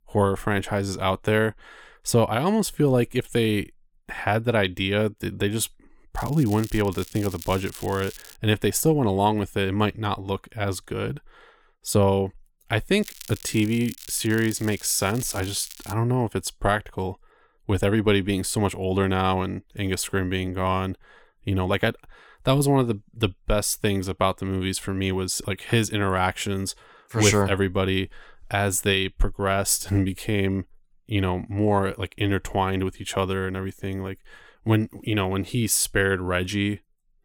horror franchises out there. So I almost feel like if they had that idea, th- they just probably wouldn't be able to think of the budget for it. And if they still went along with it, it might not look as good. So. I think a TV series makes sense. I just I don't know if it's practical with everybody being so much older now and Angus Grim being gone. You know, like I that was one of the the best things about the movies for me was like his interactions for with sure. everybody as they progressed and became, you know, more like intertwined with each other and everything. Like when, you know, when he spared Reggie